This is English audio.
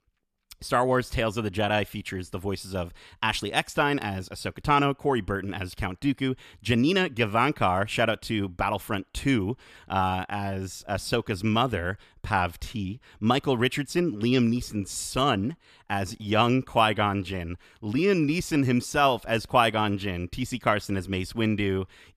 Star Wars Tales of the Jedi features the voices of Ashley Eckstein as Ahsoka Tano Corey Burton as Count Dooku Janina Gavankar shout out to Battlefront 2 uh, as Ahsoka's mother Pav-T Michael Richardson Liam Neeson's son as young Qui-Gon Jinn. Liam Neeson himself as Qui-Gon Jinn. T.C. Carson as Mace Windu.